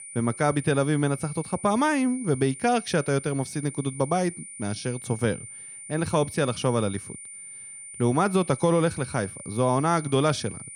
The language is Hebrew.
ומכבי תל אביב מנצחת אותך פעמיים, ובעיקר כשאתה יותר מפסיד נקודות בבית מאשר צובר. אין לך אופציה לחשוב על אליפות. לעומת זאת, הכל הולך לחיפה. זו העונה הגדולה שלה.